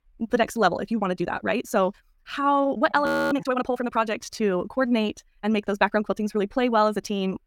The next level, if you want to do that, right? So, how what elements do I want to pull from the project to coordinate and make those background quiltings really play well as a team,